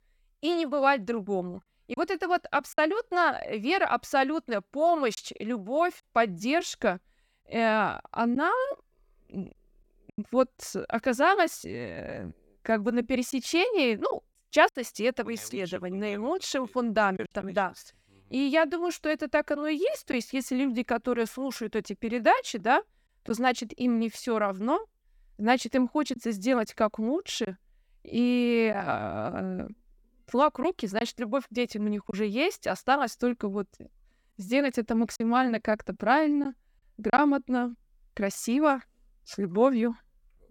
и не бывать другому. И вот эта вот абсолютная вера, абсолютная помощь, любовь, поддержка, э, она э, вот оказалась э, как бы на пересечении, ну, в частности, этого исследования, наилучшим фундаментом, да. И я думаю, что это так оно и есть. То есть, если люди, которые слушают эти передачи, да, то значит, им не все равно. Значит, им хочется сделать как лучше. И э, флаг, руки, значит, любовь к детям у них уже есть. Осталось только вот сделать это максимально как-то правильно, грамотно, красиво, с любовью.